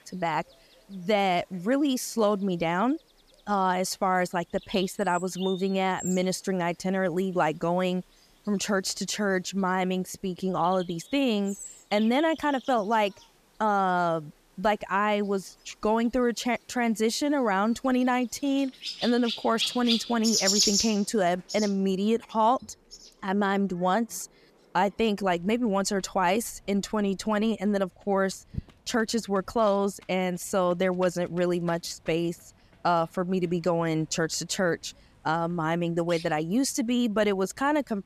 to back that really slowed me down Uh, as far as like the pace that I was moving at, ministering itinerantly, like going from church to church, miming, speaking, all of these things, and then I kind of felt like. Uh, like, I was tr- going through a cha- transition around 2019. And then, of course, 2020, everything came to a, an immediate halt. I mimed once, I think, like maybe once or twice in 2020. And then, of course, churches were closed. And so there wasn't really much space uh, for me to be going church to church, uh, miming the way that I used to be. But it was kind of